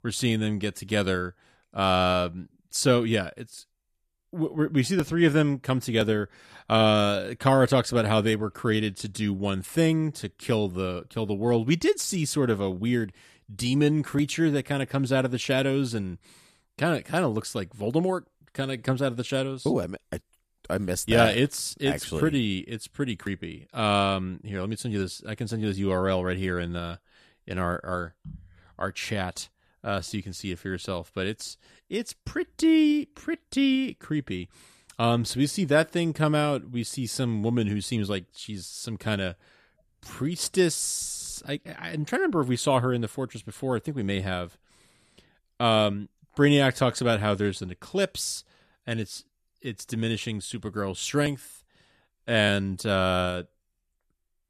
We're seeing them get together. Uh, so, yeah, it's... We see the three of them come together. Uh, Kara talks about how they were created to do one thing, to kill the kill the world. We did see sort of a weird demon creature that kind of comes out of the shadows and kind of looks like Voldemort, kind of comes out of the shadows. Oh, I I missed that. Yeah, it's it's actually. pretty it's pretty creepy. Um here, let me send you this. I can send you this URL right here in the in our our our chat uh, so you can see it for yourself. But it's it's pretty, pretty creepy. Um so we see that thing come out. We see some woman who seems like she's some kind of priestess. I I'm trying to remember if we saw her in the fortress before. I think we may have. Um Brainiac talks about how there's an eclipse and it's it's diminishing Supergirl's strength, and uh